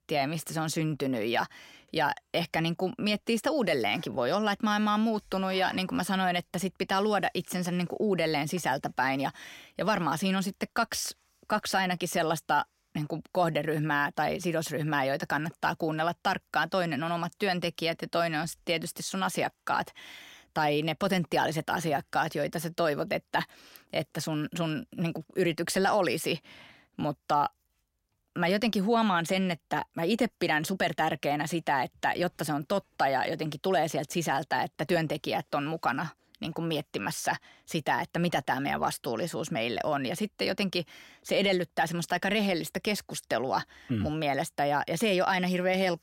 ja mistä se on syntynyt ja, ja ehkä niin kuin miettii sitä uudelleenkin, voi olla, että maailma on muuttunut ja niin kuin mä sanoin, että sit pitää luoda itsensä niin kuin uudelleen sisältäpäin. Ja, ja varmaan siinä on sitten kaksi, kaksi ainakin sellaista, niin kuin kohderyhmää tai sidosryhmää, joita kannattaa kuunnella tarkkaan. Toinen on omat työntekijät ja toinen on tietysti sun asiakkaat tai ne potentiaaliset asiakkaat, joita sä toivot, että, että sun, sun niin kuin yrityksellä olisi. Mutta mä jotenkin huomaan sen, että mä itse pidän supertärkeänä sitä, että jotta se on totta ja jotenkin tulee sieltä sisältä, että työntekijät on mukana niin kuin miettimässä sitä, että mitä tämä meidän vastuullisuus meille on. Ja sitten jotenkin se edellyttää semmoista aika rehellistä keskustelua mun mm. mielestä. Ja, ja se ei ole aina hirveän